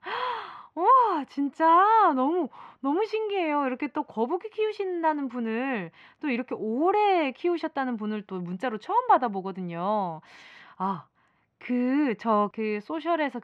와, 진짜 너무, 너무 신기해요. 이렇게 또 거북이 키우신다는 분을 또 이렇게 오래 키우셨다는 분을 또 문자로 처음 받아보거든요. 아! 그, 저, 그, 소셜에서